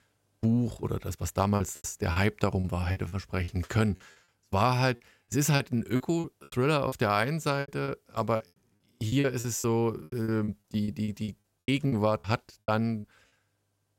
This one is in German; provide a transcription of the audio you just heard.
Buch oder das, was damals das, der Hype darum war, hätte versprechen können. Es, war halt, es ist halt ein Öko-Thriller auf der einen Seite, aber hier ist es so, die, die, die Gegenwart hat dann,